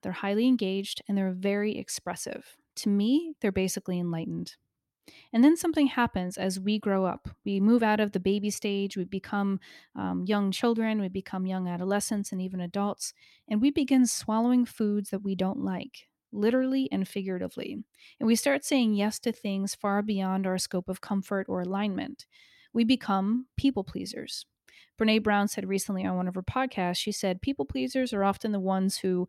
they're highly engaged, and they're very expressive. To me, they're basically enlightened. And then something happens as we grow up. We move out of the baby stage, we become um, young children, we become young adolescents, and even adults. And we begin swallowing foods that we don't like, literally and figuratively. And we start saying yes to things far beyond our scope of comfort or alignment. We become people pleasers. Brene Brown said recently on one of her podcasts, she said people pleasers are often the ones who